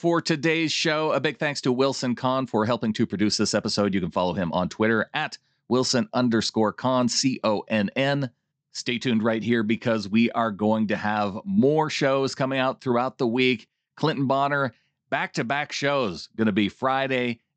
today's show. A big thanks to Wilson Khan for helping to produce this episode. You can follow him on Twitter at Wilson underscore Khan, C O N N. Stay tuned right here because we are going to have more shows coming out throughout the week. Clinton Bonner, back to back shows, going to be Friday,